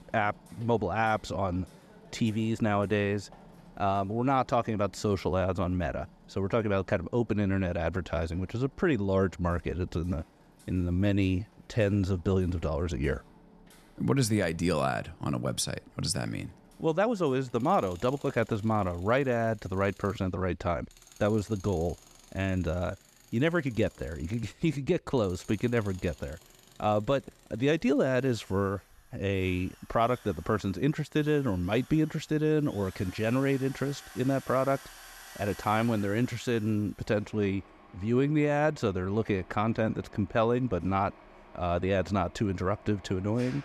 app, mobile apps, on TVs nowadays. Um, we're not talking about social ads on Meta. So we're talking about kind of open internet advertising, which is a pretty large market. It's in the in the many tens of billions of dollars a year. What is the ideal ad on a website? What does that mean? Well, that was always the motto. Double click at this motto: right ad to the right person at the right time. That was the goal, and uh, you never could get there. You could you could get close, but you could never get there. Uh, but the ideal ad is for. A product that the person's interested in or might be interested in or can generate interest in that product at a time when they're interested in potentially viewing the ad. so they're looking at content that's compelling, but not uh, the ad's not too interruptive, too annoying.